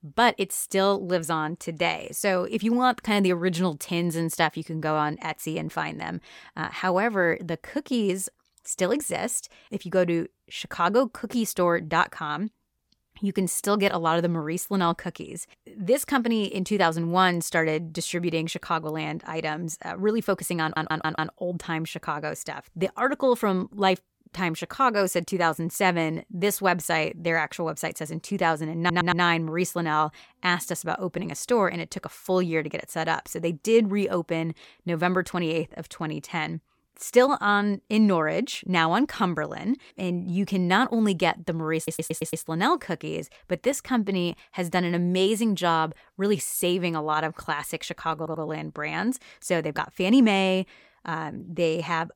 but it still lives on today. So, if you want kind of the original tins and stuff, you can go on Etsy and find them. Uh, however, the cookies still exist. If you go to ChicagoCookieStore.com, you can still get a lot of the Maurice Linnell cookies. This company in 2001 started distributing Chicagoland items, uh, really focusing on old time Chicago stuff. The article from Life. Time Chicago said 2007. This website, their actual website, says in 2009 Maurice Linnell asked us about opening a store, and it took a full year to get it set up. So they did reopen November 28th of 2010, still on in Norwich, now on Cumberland, and you can not only get the Maurice Linnell cookies, but this company has done an amazing job, really saving a lot of classic Chicagoland brands. So they've got Fannie Mae. Um, they have